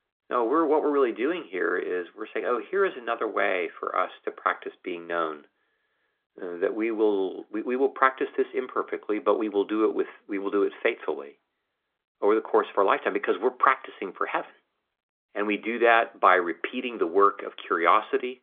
no we're what we're really doing here is we're saying oh here is another way for us to practice being known uh, that we will we, we will practice this imperfectly but we will do it with we will do it faithfully over the course of our lifetime because we're practicing for heaven and we do that by repeating the work of curiosity